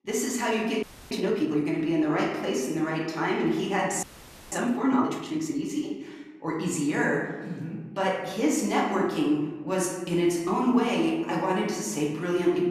this is how you get to know people. You're going to be in the right place in the right time. And he had some foreknowledge, which makes it easy. Or easier, mm-hmm. but his networking was in its own way. I wanted to say, brilliantly